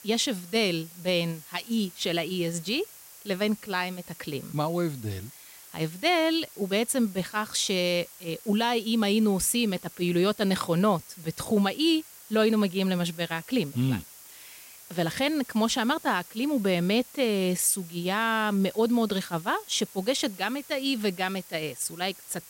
יש הבדל בין האי של ה-ESG לבין קלימט אקלים. מהו הבדל? ההבדל הוא בעצם בכך שאולי אם היינו עושים את הפעילויות הנכונות בתחום האי, לא היינו מגיעים למשבר האקלים mm. בכלל. ולכן, כמו שאמרת, האקלים הוא באמת אה, סוגיה מאוד מאוד רחבה, שפוגשת גם את האי וגם את האס. אולי קצת